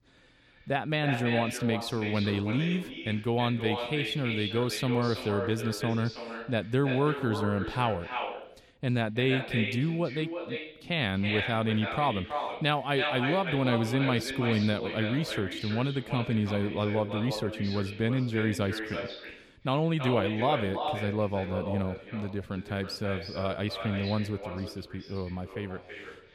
that manager wants to make sure when they leave and go on vacation or they go somewhere if they're a business owner that their workers are empowered and that they can do what they can without any problem now I, I loved when i was in my schooling that i researched and one of the companies i, I loved researching was ben and jerry's ice cream not only do i love it because i love all the you know the different types of uh, ice cream the ones with the Reese's, oh, my favorite